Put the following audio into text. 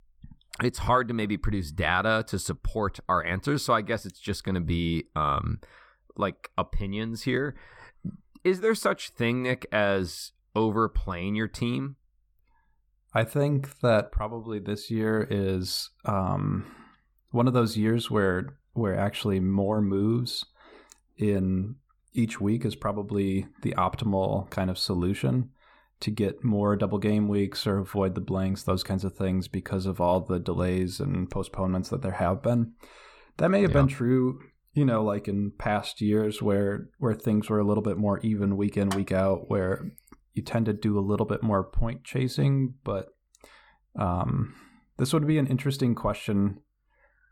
it's hard to maybe produce data to support our answers. So I guess it's just going to be um, like opinions here. Is there such thing, Nick, as overplaying your team? I think that probably this year is um, one of those years where where actually more moves in each week is probably the optimal kind of solution to get more double game weeks or avoid the blanks, those kinds of things because of all the delays and postponements that there have been. That may have yeah. been true, you know, like in past years where where things were a little bit more even week in week out where. You tend to do a little bit more point chasing, but um, this would be an interesting question